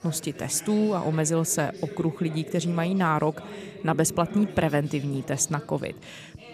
testů a omezil se okruh lidí, kteří mají nárok na bezplatný preventivní test na COVID.